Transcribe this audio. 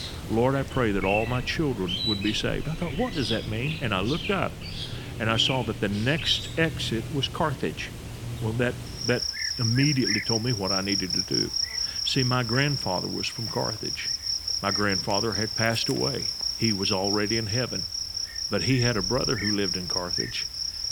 Lord, I pray that all my children would be saved. I thought, what does that mean? And I looked up. And I saw that the next exit was Carthage. Well, that, that immediately told me what I needed to do. See, my grandfather was from Carthage. My grandfather had passed away. He was already in heaven, but he had a brother who lived in Carthage.